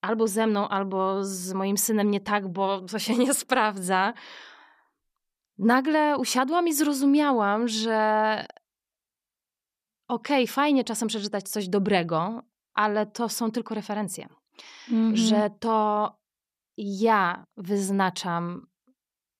albo ze mną, albo z moim synem nie tak, bo to się nie sprawdza. Nagle usiadłam i zrozumiałam, że. Okej, okay, fajnie czasem przeczytać coś dobrego, ale to są tylko referencje. Mm-hmm. Że to ja wyznaczam.